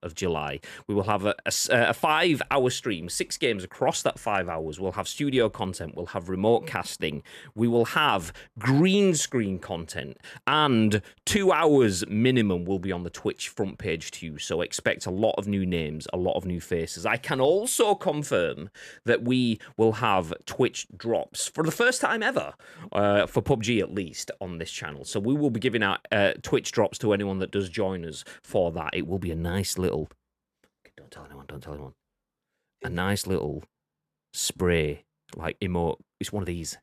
of july we will have a, a, a 5 hour stream six games across that 5 hours we'll have studio content we'll have remote casting we will have green screen content and 2 hours minimum will be on the twitch front page too so expect a lot of new names a lot of new faces i can also confirm that we will have twitch for the first time ever, uh, for PUBG at least, on this channel. So, we will be giving out uh, Twitch drops to anyone that does join us for that. It will be a nice little. Don't tell anyone, don't tell anyone. A nice little spray, like emote. It's one of these.